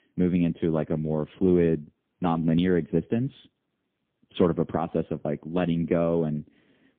moving into like a more fluid, nonlinear existence, sort of a process of like letting go and